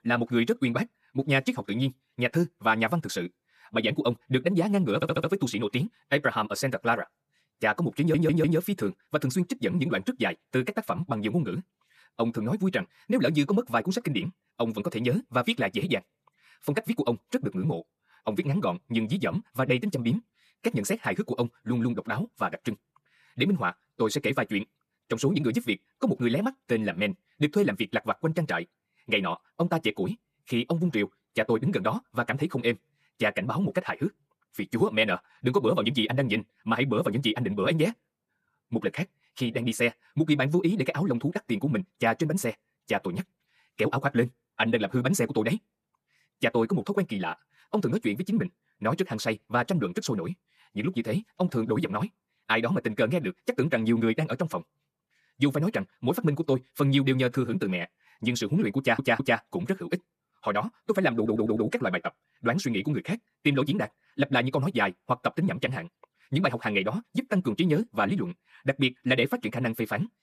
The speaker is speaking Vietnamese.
là một người rất uyên bác một nhà triết học tự nhiên nhà thơ và nhà văn thực sự bài giảng của ông được đánh giá ngang ngửa với tu sĩ nổi tiếng abraham ở santa clara cha có một trí nhớ phi thường và thường xuyên trích dẫn những đoạn rất dài từ các tác phẩm bằng nhiều ngôn ngữ. Ông thường nói vui rằng nếu lỡ như có mất vài cuốn sách kinh điển, ông vẫn có thể nhớ và viết lại dễ dàng. Phong cách viết của ông rất được ngưỡng mộ. Ông viết ngắn gọn nhưng dí dỏm và đầy tính châm biếm. Các nhận xét hài hước của ông luôn luôn độc đáo và đặc trưng. Để minh họa, tôi sẽ kể vài chuyện. Trong số những người giúp việc, có một người lé mắt tên là Men được thuê làm việc lặt vặt quanh trang trại ngày nọ ông ta trẻ củi khi ông vung rìu cha tôi đứng gần đó và cảm thấy không êm cha cảnh báo một cách hài hước vì chúa mẹ nợ đừng có bữa vào những gì anh đang nhìn mà hãy bữa vào những gì anh định bữa anh nhé một lần khác khi đang đi xe một người bạn vô ý để cái áo lông thú đắt tiền của mình cha trên bánh xe cha tôi nhắc kéo áo khoác lên anh đang làm hư bánh xe của tôi đấy. Cha tôi có một thói quen kỳ lạ. Ông thường nói chuyện với chính mình, nói trước hăng say và tranh luận trước sôi nổi. Những lúc như thế, ông thường đổi giọng nói. Ai đó mà tình cờ nghe được chắc tưởng rằng nhiều người đang ở trong phòng. Dù phải nói rằng, mỗi phát minh của tôi phần nhiều đều nhờ thừa hưởng từ mẹ, nhưng sự huấn luyện của cha cũng rất hữu ích. Hồi đó, tôi phải làm đủ các loại bài tập đoán suy nghĩ của người khác, tìm lỗi diễn đạt, lặp lại những câu nói dài hoặc tập tính nhẩm chẳng hạn. Những bài học hàng ngày đó giúp tăng cường trí nhớ và lý luận, đặc biệt là để phát triển khả năng phê phán.